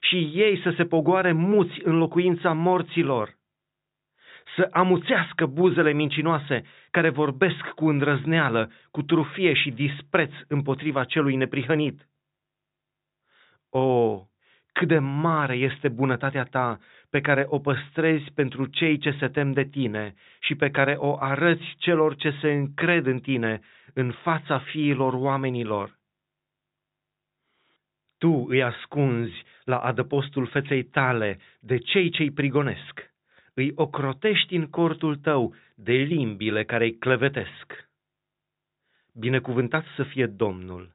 și ei să se pogoare muți în locuința morților. Să amuțească buzele mincinoase care vorbesc cu îndrăzneală, cu trufie și dispreț împotriva celui neprihănit. O, oh. Cât de mare este bunătatea ta pe care o păstrezi pentru cei ce se tem de tine și pe care o arăți celor ce se încred în tine în fața fiilor oamenilor. Tu îi ascunzi la adăpostul feței tale de cei ce îi prigonesc, îi ocrotești în cortul tău de limbile care îi clevetesc. Binecuvântat să fie Domnul